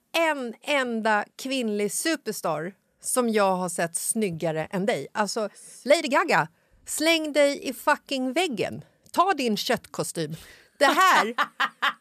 en enda kvinnlig superstar som jag har sett snyggare än dig. Alltså, yes. Lady Gaga, släng dig i fucking väggen. Ta din köttkostym. Det här